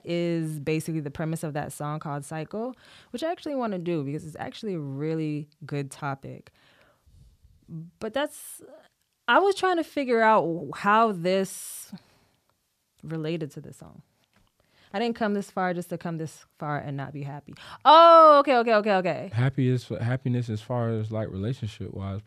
is basically the premise of that song called Cycle, which I actually want to do because it's actually a really good topic. But that's, I was trying to figure out how this related to the song. I didn't come this far just to come this far and not be happy. Oh, okay, okay, okay, okay. Happiest, happiness as far as like relationship wise,